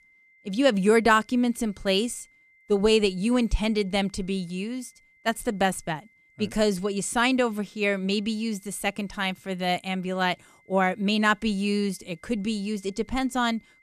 if you have your documents in place the way that you intended them to be used, that's the best bet. Right. Because what you signed over here may be used the second time for the amulet or it may not be used. It could be used. It depends on